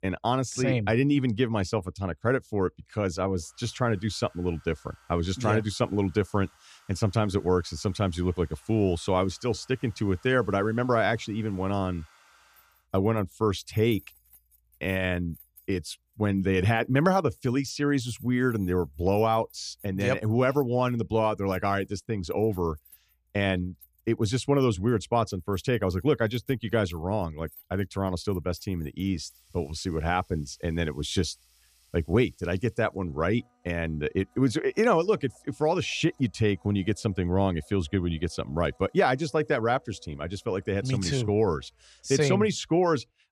And honestly, Same. I didn't even give myself a ton of credit for it because I was just trying to do something a little different. I was just trying yeah. to do something a little different, and sometimes it works, and sometimes you look like a fool. So I was still sticking to it there. But I remember I actually even went on I went on first take and it's when they had had. Remember how the Philly series was weird and there were blowouts, and then yep. whoever won in the blowout, they're like, all right, this thing's over. And it was just one of those weird spots on first take. I was like, look, I just think you guys are wrong. Like, I think Toronto's still the best team in the East, but we'll see what happens. And then it was just. Like, wait, did I get that one right? And it, it was, you know, look, if, if for all the shit you take when you get something wrong, it feels good when you get something right. But yeah, I just like that Raptors team. I just felt like they had Me so many too. scores. They Same. had so many scores.